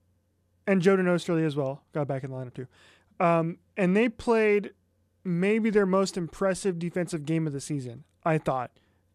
And Joden Osterley as well got back in the lineup too, um, and they played maybe their most impressive defensive game of the season. I thought